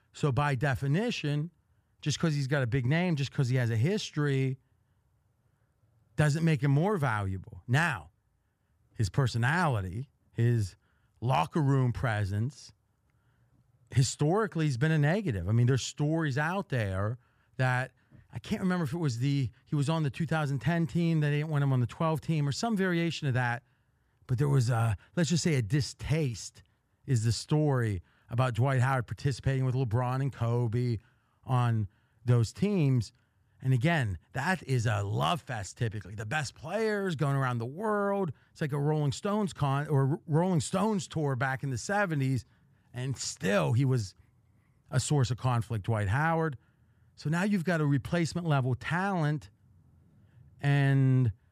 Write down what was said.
So, by definition, just because he's got a big name, just because he has a history, doesn't make him more valuable. Now, his personality, his locker room presence, historically he's been a negative. I mean, there's stories out there that I can't remember if it was the he was on the 2010 team that didn't when him on the 12 team or some variation of that. but there was a, let's just say a distaste is the story about Dwight Howard participating with LeBron and Kobe on those teams. And again, that is a love fest. Typically, the best players going around the world. It's like a Rolling Stones con or a R- Rolling Stones tour back in the seventies. And still, he was a source of conflict, Dwight Howard. So now you've got a replacement level talent, and